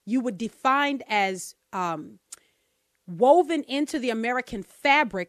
you would define as um woven into the american fabric